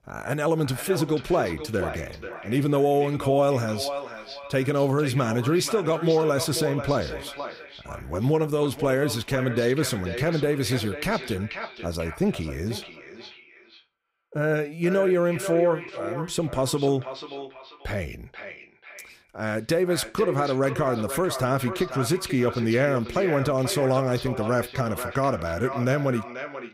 an element of physical play to their game. And even though Owen Coyle has taken over as manager, he's still got more or less the same players. And when one of those players is Kevin Davis, and when Kevin Davis is your captain, as I think he is, uh, you know you're in for um, some possible pain. Uh, Davis could have had a red card in the first half. He kicked Rositsky up in the air and play went on so long, I think the ref kind of forgot about it. And then when he